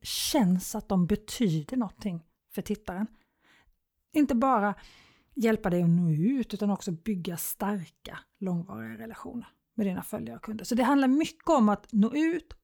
känns att de betyder någonting för tittaren. Inte bara hjälpa dig att nå ut utan också bygga starka långvariga relationer med dina följare och kunder. Så det handlar mycket om att nå ut